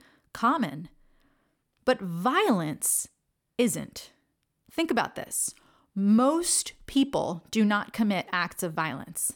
common, but violence isn't. Think about this most people do not commit acts of violence.